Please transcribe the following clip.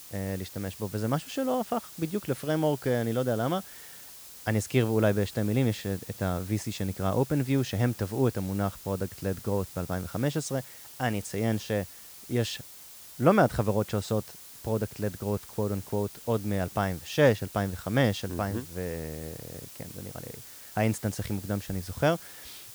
להשתמש בו, וזה משהו שלא הפך בדיוק לפרמורק, אני לא יודע למה. אני אזכיר אולי בשתי מילים, יש את ה-VC שנקרא Openview, שהם תבעו את המונח Product-Led Growth ב-2015. אני אציין שיש לא מעט חברות שעושות Product-Led Growth, קוואט-און-קוואט, עוד מ-2006, 2005, mm-hmm. 2000 ו... כן, זה נראה לי האינסטנס הכי מוקדם שאני זוכר.